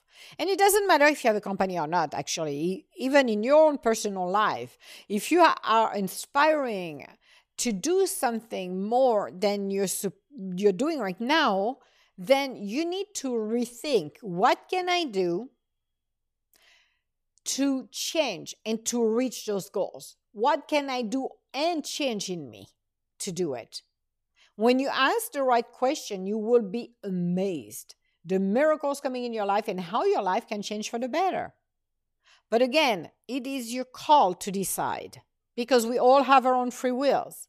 And it doesn't matter if you have a company or not, actually, even in your own personal life, if you are inspiring to do something more than you're doing right now, then you need to rethink what can I do to change and to reach those goals? What can I do and change in me to do it? When you ask the right question, you will be amazed the miracles coming in your life and how your life can change for the better. But again, it is your call to decide because we all have our own free wills.